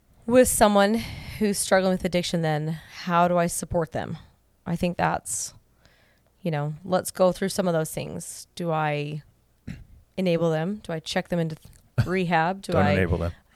with someone who's struggling with addiction then how do i support them i think that's you know let's go through some of those things do i enable them do i check them into th- rehab do Don't i enable them